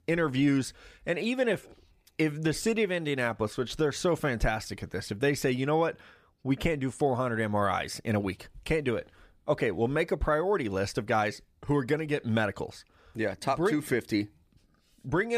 interviews, and even if if the city of indianapolis which they're so fantastic at this if they say you know what we can't do 400 mris in a week can't do it okay we'll make a priority list of guys who are gonna get medicals yeah top bring, 250 bring